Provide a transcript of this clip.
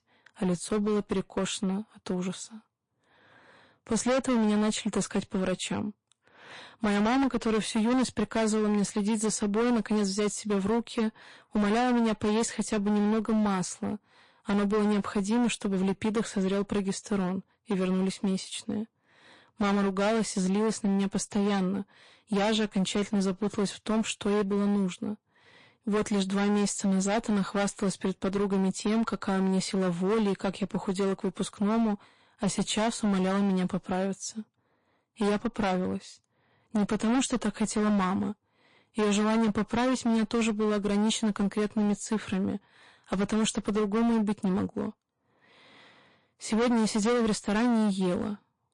а лицо было перекошено от ужаса. После этого меня начали таскать по врачам. Моя мама, которая всю юность приказывала мне следить за собой, наконец взять себя в руки, умоляла меня поесть хотя бы немного масла. Оно было необходимо, чтобы в липидах созрел прогестерон, и вернулись месячные. Мама ругалась и злилась на меня постоянно. Я же окончательно запуталась в том, что ей было нужно. Вот лишь два месяца назад она хвасталась перед подругами тем, какая у меня сила воли и как я похудела к выпускному, а сейчас умоляла меня поправиться. И я поправилась. Не потому, что так хотела мама. Ее желание поправить меня тоже было ограничено конкретными цифрами, а потому что по-другому и быть не могло. Сегодня я сидела в ресторане и ела.